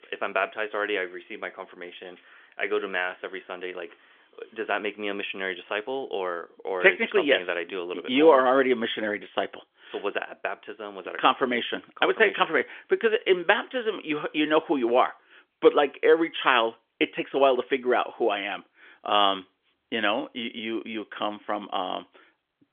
if I'm baptized already I've received my confirmation I go to mass every Sunday like does that make me a missionary disciple or or Technically, is there something yes. that I do a little bit you more You are already a missionary disciple. So was that a baptism? Was that a confirmation. confirmation? I would say confirmation because in baptism you you know who you are. But like every child it takes a while to figure out who I am. Um, you know you you, you come from um,